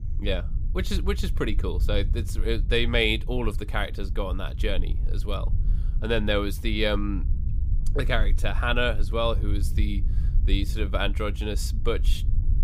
Yeah. Which is which is pretty cool so it's it, they made all of the characters go on that journey as well and then there was the um, the character Hannah as well who is the the sort of androgynous butch